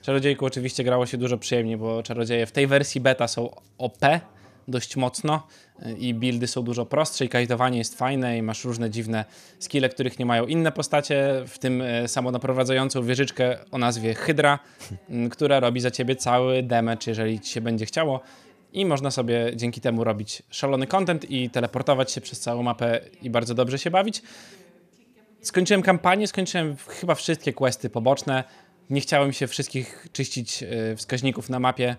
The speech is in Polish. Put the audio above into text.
Czarodziejku, oczywiście, grało się dużo przyjemnie, bo czarodzieje w tej wersji beta są OP dość mocno i buildy są dużo prostsze i kajtowanie jest fajne i masz różne dziwne skile, których nie mają inne postacie w tym samonoprowadzającą wieżyczkę o nazwie Hydra która robi za ciebie cały damage jeżeli ci się będzie chciało i można sobie dzięki temu robić szalony content i teleportować się przez całą mapę i bardzo dobrze się bawić skończyłem kampanię, skończyłem chyba wszystkie questy poboczne nie chciałem się wszystkich czyścić wskaźników na mapie